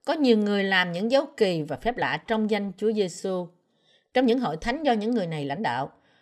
có nhiều người làm những dấu kỳ và phép lạ trong danh Chúa Giêsu. Trong những hội thánh do những người này lãnh đạo,